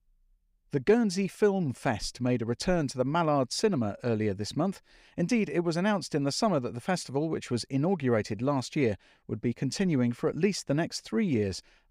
The Guernsey Film Fest made a return to the Mallard Cinema earlier this month. Indeed, it was announced in the summer that the festival, which was inaugurated last year, would be continuing for at least the next three years